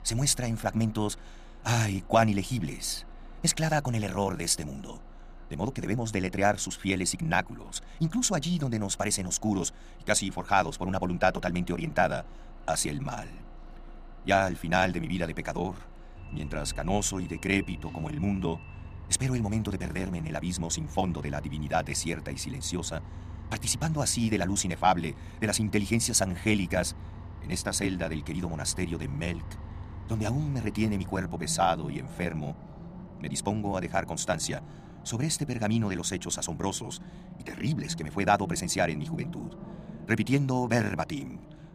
se muestra en fragmentos Ay, cuán ilegibles, mezclada con el error de este mundo, de modo que debemos deletrear sus fieles signáculos, incluso allí donde nos parecen oscuros y casi forjados por una voluntad totalmente orientada hacia el mal. Ya al final de mi vida de pecador, mientras canoso y decrépito como el mundo, Espero el momento de perderme en el abismo sin fondo de la divinidad desierta y silenciosa, participando así de la luz inefable, de las inteligencias angélicas, en esta celda del querido monasterio de Melk, donde aún me retiene mi cuerpo pesado y enfermo, me dispongo a dejar constancia sobre este pergamino de los hechos asombrosos, terribles que me fue dado presenciar en mi juventud, repitiendo verbatim